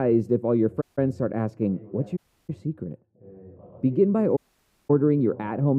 if all your friends start asking what's your secret begin by ordering your